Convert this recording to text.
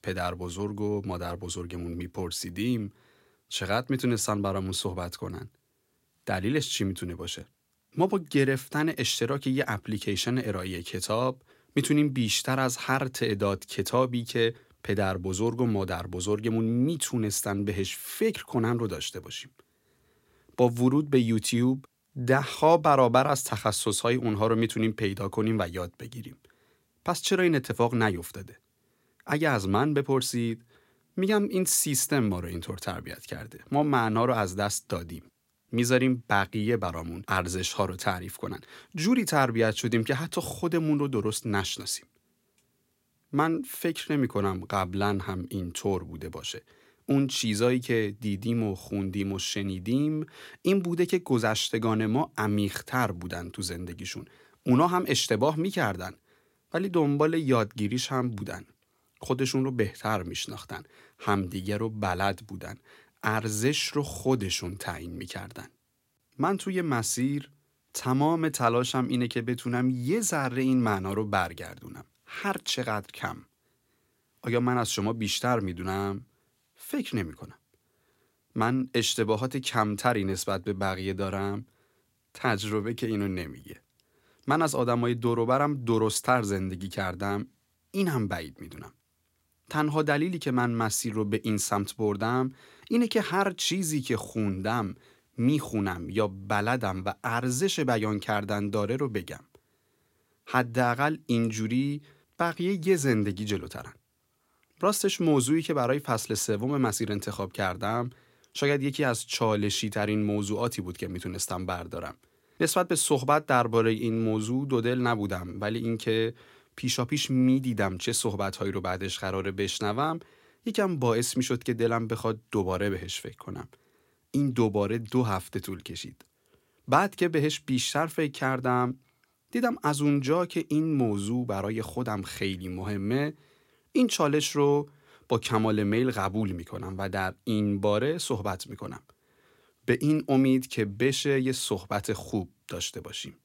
پدر بزرگ و مادر بزرگمون میپرسیدیم چقدر میتونستن برامون صحبت کنن؟ دلیلش چی میتونه باشه؟ ما با گرفتن اشتراک یه اپلیکیشن ارائه کتاب میتونیم بیشتر از هر تعداد کتابی که پدر بزرگ و مادر بزرگمون میتونستن بهش فکر کنن رو داشته باشیم. با ورود به یوتیوب ده ها برابر از تخصصهای اونها رو میتونیم پیدا کنیم و یاد بگیریم. پس چرا این اتفاق نیفتاده؟ اگه از من بپرسید میگم این سیستم ما رو اینطور تربیت کرده. ما معنا رو از دست دادیم. میذاریم بقیه برامون ارزش ها رو تعریف کنن. جوری تربیت شدیم که حتی خودمون رو درست نشناسیم. من فکر نمی کنم قبلا هم این طور بوده باشه اون چیزایی که دیدیم و خوندیم و شنیدیم این بوده که گذشتگان ما عمیقتر بودن تو زندگیشون اونا هم اشتباه میکردن ولی دنبال یادگیریش هم بودن خودشون رو بهتر می شناختن همدیگه رو بلد بودن ارزش رو خودشون تعیین میکردن من توی مسیر تمام تلاشم اینه که بتونم یه ذره این معنا رو برگردونم هر چقدر کم. آیا من از شما بیشتر می دونم، فکر نمی کنم. من اشتباهات کمتری نسبت به بقیه دارم تجربه که اینو نمیگه. من از آدم های درستتر زندگی کردم این هم بعید می دونم. تنها دلیلی که من مسیر رو به این سمت بردم اینه که هر چیزی که خوندم می خونم یا بلدم و ارزش بیان کردن داره رو بگم. حداقل اینجوری بقیه یه زندگی جلوترن. راستش موضوعی که برای فصل سوم مسیر انتخاب کردم شاید یکی از چالشی ترین موضوعاتی بود که میتونستم بردارم. نسبت به صحبت درباره این موضوع دو دل نبودم ولی اینکه پیشا پیش می دیدم چه صحبت هایی رو بعدش قراره بشنوم یکم باعث می شد که دلم بخواد دوباره بهش فکر کنم. این دوباره دو هفته طول کشید. بعد که بهش بیشتر فکر کردم دیدم از اونجا که این موضوع برای خودم خیلی مهمه این چالش رو با کمال میل قبول میکنم و در این باره صحبت میکنم به این امید که بشه یه صحبت خوب داشته باشیم